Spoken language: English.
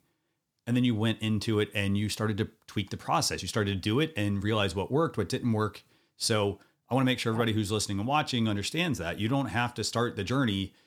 And then you went into it and you started to tweak the process. You started to do it and realize what worked, what didn't work. So I wanna make sure everybody who's listening and watching understands that you don't have to start the journey